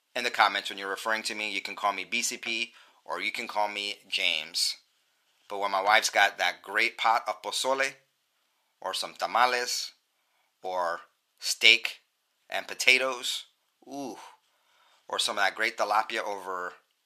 in the comments when you're referring to me, you can call me BCP or you can call me James. But when my wife's got that great pot of pozole or some tamales or steak and potatoes, ooh, or some of that great tilapia over